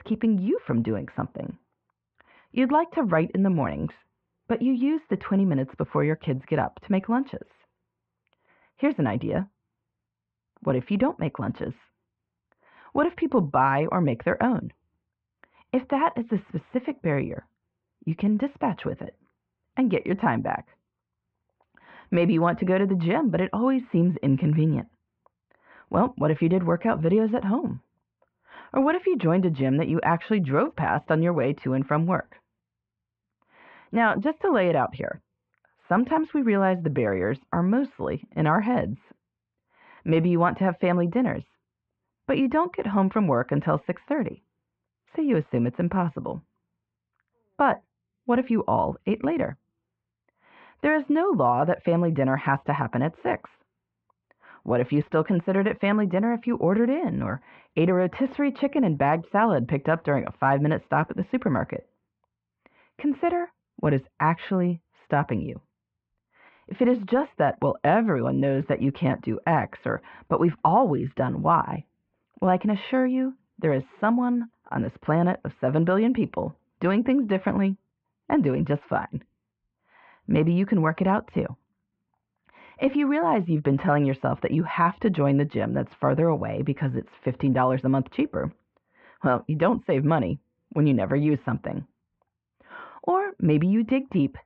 keeping you from doing something. You'd like to write in the mornings, but you use the 20 minutes before your kids get up to make lunches. Here's an idea. What if you don't make lunches? What if people buy or make their own? If that is the specific barrier, you can dispatch with it and get your time back maybe you want to go to the gym but it always seems inconvenient well what if you did workout videos at home or what if you joined a gym that you actually drove past on your way to and from work now just to lay it out here sometimes we realize the barriers are mostly in our heads maybe you want to have family dinners but you don't get home from work until 6.30 so you assume it's impossible but what if you all ate later there is no law that family dinner has to happen at 6. What if you still considered it family dinner if you ordered in or ate a rotisserie chicken and bagged salad picked up during a five minute stop at the supermarket? Consider what is actually stopping you. If it is just that, well, everyone knows that you can't do X, or, but we've always done Y, well, I can assure you there is someone on this planet of 7 billion people doing things differently and doing just fine. Maybe you can work it out too. If you realize you've been telling yourself that you have to join the gym that's farther away because it's $15 a month cheaper, well, you don't save money when you never use something. Or maybe you dig deep